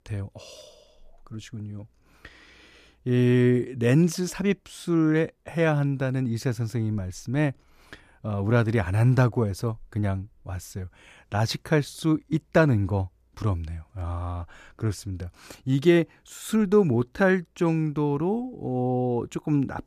어, 그러시군요. 이 렌즈 삽입술에 해야 한다는 이세선생님 말씀에, 어, 우리 아들이 안 한다고 해서 그냥 왔어요. 라식할 수 있다는 거 부럽네요. 아, 그렇습니다. 이게 수술도 못할 정도로 어, 조금